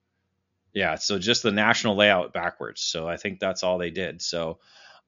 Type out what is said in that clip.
Yeah, so just the national layout backwards. So I think that's all they did. So,